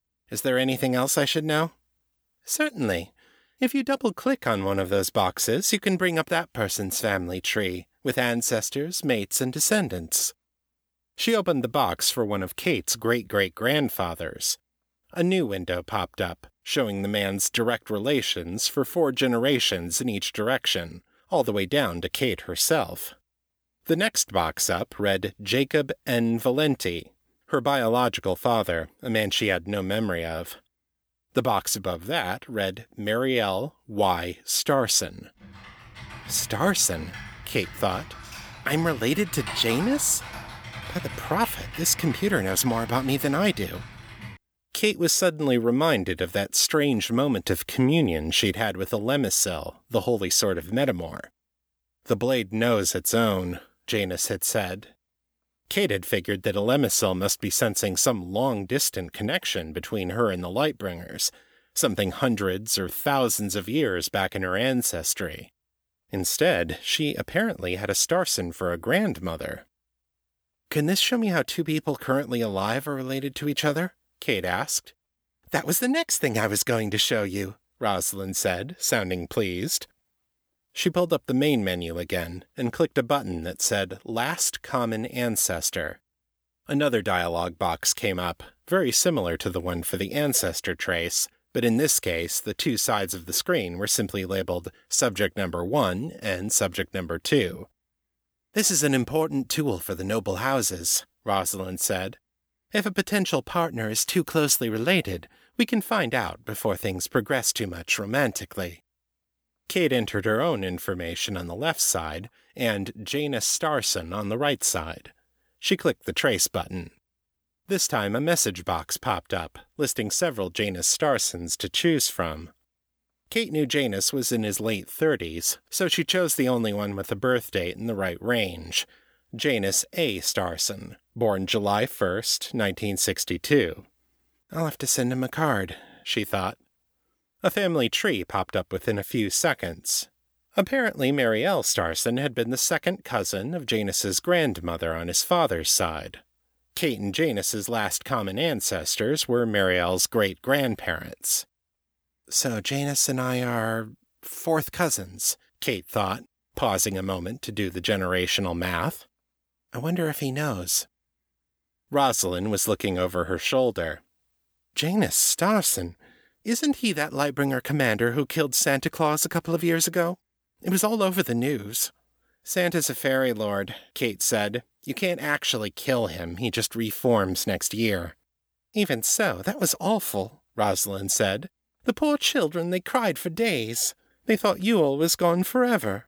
"Is there anything else I should know?" "Certainly. If you double click on one of those boxes you can bring up that person's family tree, with ancestors, mates, and descendants." She opened the box for one of Kate's great great grandfathers. A new window popped up, showing the man's direct relations for four generations in each direction, all the way down to Kate herself. The next box up read Jacob N. Valenti, her biological father, a man she had no memory of. The box above that read Marielle Y. Starson. Starson, Kate thought, I'm related to Janus. By the Prophet, this computer knows more about me than I do. Kate was suddenly reminded of that strange moment of communion she'd had with a lemisell, the holy sort of metamorph. The blade knows its own. Janus had said. Kate had figured that a must be sensing some long distant connection between her and the Lightbringers, something hundreds or thousands of years back in her ancestry. Instead, she apparently had a starson for a grandmother. Can this show me how two people currently alive are related to each other? Kate asked. That was the next thing I was going to show you, Rosalind said, sounding pleased. She pulled up the main menu again and clicked a button that said Last Common Ancestor. Another dialog box came up, very similar to the one for the Ancestor Trace, but in this case the two sides of the screen were simply labeled Subject Number One and Subject Number Two. This is an important tool for the Noble Houses, Rosalind said. If a potential partner is too closely related, we can find out before things progress too much romantically kate entered her own information on the left side and janus starson on the right side she clicked the trace button this time a message box popped up listing several janus starsons to choose from. kate knew janus was in his late thirties so she chose the only one with a birth date in the right range janus a starson born july first nineteen sixty two i'll have to send him a card she thought. A family tree popped up within a few seconds. Apparently, Mariel Starson had been the second cousin of Janus's grandmother on his father's side. Kate and Janus's last common ancestors were Marielle's great grandparents, so Janus and I are fourth cousins. Kate thought, pausing a moment to do the generational math. I wonder if he knows. Rosalind was looking over her shoulder. Janus Starson. Isn't he that Lightbringer commander who killed Santa Claus a couple of years ago? It was all over the news. Santa's a fairy lord, Kate said. You can't actually kill him. He just reforms next year. Even so, that was awful, Rosalind said. The poor children, they cried for days. They thought Yule was gone forever.